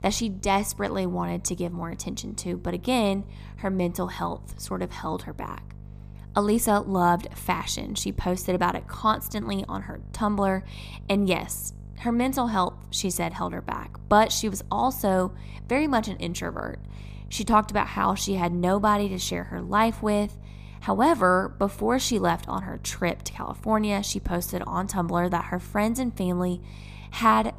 that she desperately wanted to give more attention to, but again, her mental health sort of held her back. Elisa loved fashion. She posted about it constantly on her Tumblr. And yes, her mental health, she said, held her back, but she was also very much an introvert. She talked about how she had nobody to share her life with however before she left on her trip to california she posted on tumblr that her friends and family had